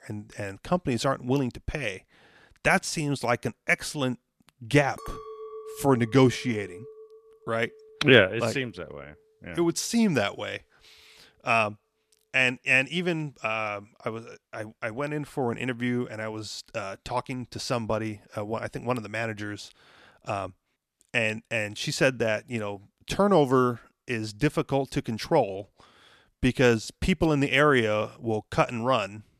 and, and companies aren't willing to pay, that seems like an excellent gap for negotiating. Right. Yeah. It like, seems that way. Yeah. It would seem that way. Um, and and even uh, I was I, I went in for an interview and I was uh, talking to somebody uh, I think one of the managers, uh, and and she said that you know turnover is difficult to control because people in the area will cut and run